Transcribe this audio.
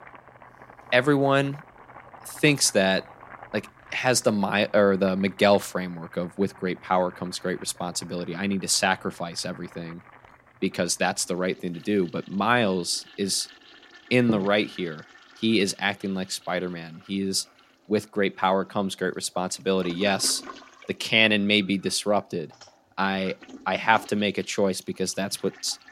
everyone thinks that like has the Mi- or the miguel framework of with great power comes great responsibility i need to sacrifice everything because that's the right thing to do but miles is in the right here he is acting like Spider Man. He is with great power comes great responsibility. Yes, the canon may be disrupted. I, I have to make a choice because that's what's